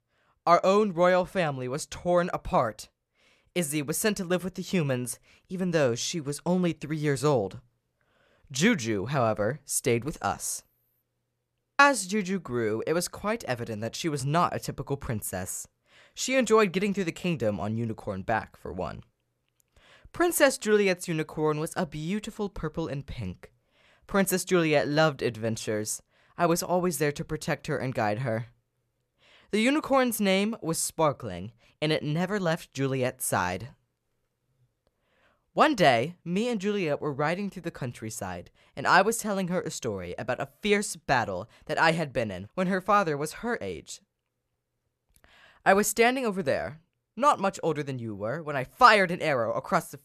Our own royal family was torn apart. Izzy was sent to live with the humans, even though she was only three years old. Juju, however, stayed with us. As Juju grew, it was quite evident that she was not a typical princess. She enjoyed getting through the kingdom on unicorn back, for one. Princess Juliet's unicorn was a beautiful purple and pink. Princess Juliet loved adventures. I was always there to protect her and guide her. The unicorn's name was Sparkling, and it never left Juliet's side. One day, me and Juliet were riding through the countryside, and I was telling her a story about a fierce battle that I had been in when her father was her age. I was standing over there, not much older than you were, when I fired an arrow across the